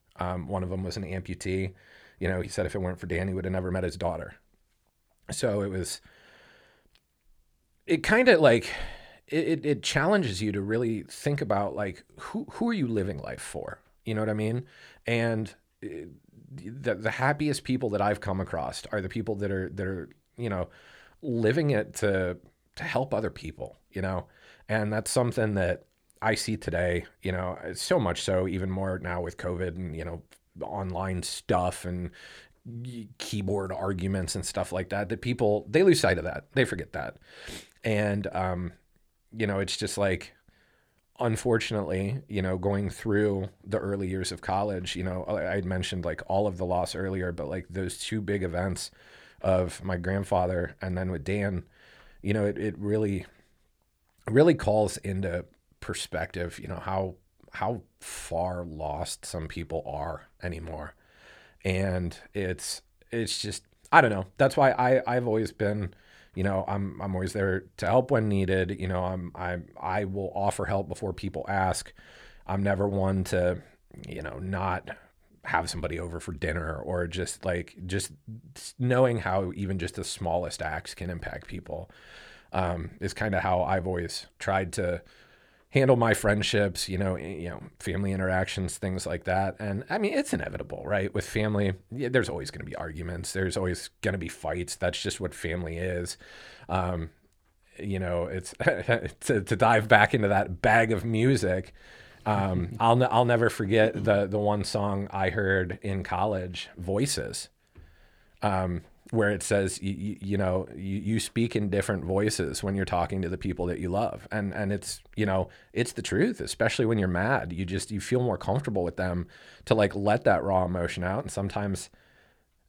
Um, one of them was an amputee. You know, he said if it weren't for Dan, he would have never met his daughter. So it was. It kind of like. It, it, it challenges you to really think about like who who are you living life for? You know what I mean? And the the happiest people that I've come across are the people that are that are, you know, living it to to help other people, you know? And that's something that I see today, you know, so much so, even more now with COVID and, you know, online stuff and keyboard arguments and stuff like that, that people they lose sight of that. They forget that. And um you know, it's just like unfortunately, you know, going through the early years of college, you know, I I'd mentioned like all of the loss earlier. But like those two big events of my grandfather and then with Dan, you know, it, it really, really calls into perspective, you know, how how far lost some people are anymore. And it's it's just I don't know. That's why I, I've always been. You know, I'm I'm always there to help when needed. You know, I'm i I will offer help before people ask. I'm never one to, you know, not have somebody over for dinner or just like just knowing how even just the smallest acts can impact people um, is kind of how I've always tried to. Handle my friendships, you know, you know, family interactions, things like that, and I mean, it's inevitable, right? With family, yeah, there's always going to be arguments, there's always going to be fights. That's just what family is, um, you know. It's to, to dive back into that bag of music. Um, I'll n- I'll never forget the the one song I heard in college, "Voices." Um, where it says you, you know you, you speak in different voices when you're talking to the people that you love and and it's you know it's the truth especially when you're mad you just you feel more comfortable with them to like let that raw emotion out and sometimes